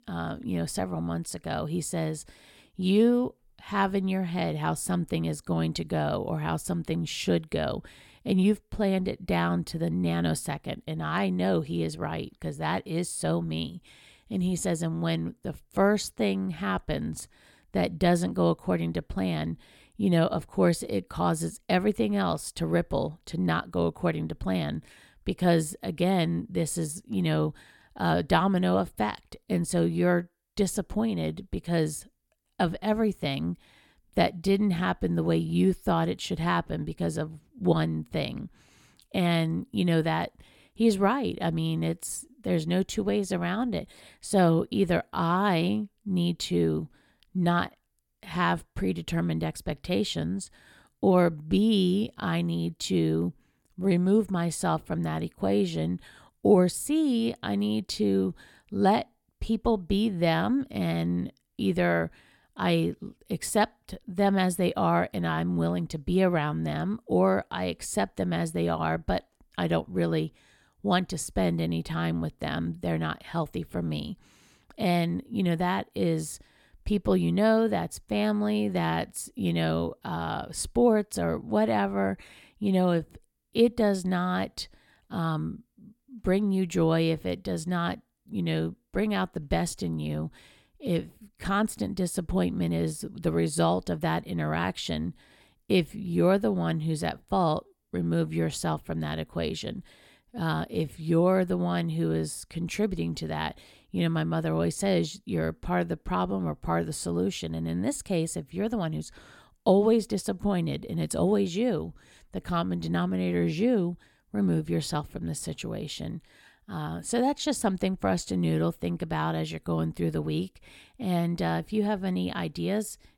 uh you know several months ago he says you have in your head how something is going to go or how something should go and you've planned it down to the nanosecond. And I know he is right because that is so me. And he says, and when the first thing happens that doesn't go according to plan, you know, of course, it causes everything else to ripple, to not go according to plan. Because again, this is, you know, a domino effect. And so you're disappointed because of everything. That didn't happen the way you thought it should happen because of one thing. And you know that he's right. I mean, it's there's no two ways around it. So either I need to not have predetermined expectations, or B, I need to remove myself from that equation, or C, I need to let people be them and either. I accept them as they are and I'm willing to be around them, or I accept them as they are, but I don't really want to spend any time with them. They're not healthy for me. And, you know, that is people you know, that's family, that's, you know, uh, sports or whatever. You know, if it does not um, bring you joy, if it does not, you know, bring out the best in you, if constant disappointment is the result of that interaction, if you're the one who's at fault, remove yourself from that equation. Uh, if you're the one who is contributing to that, you know, my mother always says you're part of the problem or part of the solution. And in this case, if you're the one who's always disappointed and it's always you, the common denominator is you, remove yourself from the situation. Uh, so that's just something for us to noodle think about as you're going through the week and uh, if you have any ideas